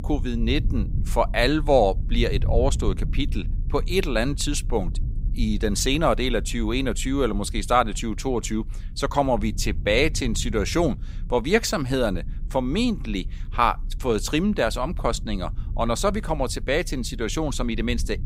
covid-19 for alvor bliver et overstået kapitel på et eller andet tidspunkt i den senere del af 2021 eller måske i starten af 2022, så kommer vi tilbage til en situation, hvor virksomhederne formentlig har fået trimmet deres omkostninger, og når så vi kommer tilbage til en situation, som i det mindste